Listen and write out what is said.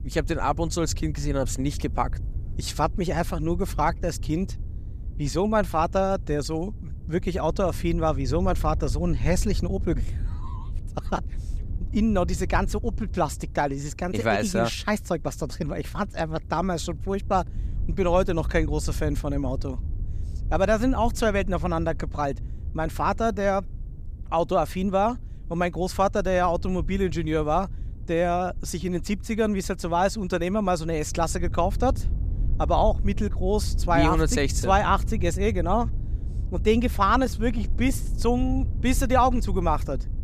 Ich habe den ab und zu so als Kind gesehen und habe es nicht gepackt. Ich fand mich einfach nur gefragt als Kind, wieso mein Vater, der so wirklich autoaffin war, wieso mein Vater so einen hässlichen Opel gekauft hat. Und innen noch diese ganze Opel-Plastikteile, dieses ganze weiß, ja. Scheißzeug, was da drin war. Ich fand es einfach damals schon furchtbar und bin heute noch kein großer Fan von dem Auto. Aber da sind auch zwei Welten aufeinander geprallt. Mein Vater, der autoaffin war und mein Großvater, der ja Automobilingenieur war, der sich in den 70ern, wie es halt so war, als Unternehmer mal so eine S-Klasse gekauft hat. Aber auch mittelgroß 280, 280 SE, genau. Und den gefahren ist wirklich bis zum, bis er die Augen zugemacht hat.